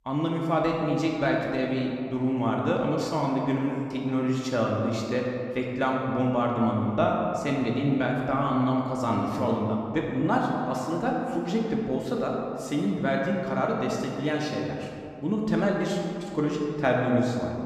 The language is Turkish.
anlam ifade etmeyecek belki de bir durum vardı. Ama şu anda günümüz teknoloji çağında işte reklam bombardımanında senin dediğin belki daha anlam kazandı şu anda. Ve bunlar aslında subjektif olsa da senin verdiğin kararı destekleyen şeyler. Bunun temel bir psikolojik terminolojisi var.